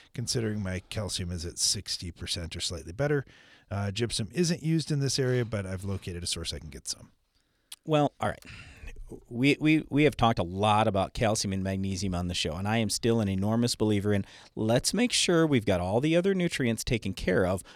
considering my calcium is at 60 percent or slightly better uh, gypsum isn't used in this area but i've located a source i can get some well, all right. We, we we have talked a lot about calcium and magnesium on the show, and I am still an enormous believer in let's make sure we've got all the other nutrients taken care of